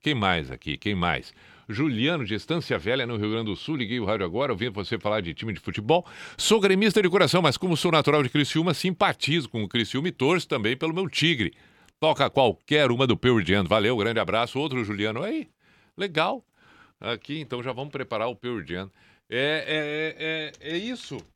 Quem mais aqui, quem mais? Juliano, de Estância Velha, no Rio Grande do Sul. Liguei o rádio agora, ouvindo você falar de time de futebol. Sou gremista de coração, mas como sou natural de Criciúma, simpatizo com o Criciúma e torço também pelo meu tigre. Toca qualquer uma do Peuridiano. Valeu, grande abraço. Outro Juliano aí. Legal. Aqui, então, já vamos preparar o Peuridiano. É, é, é, é, é isso.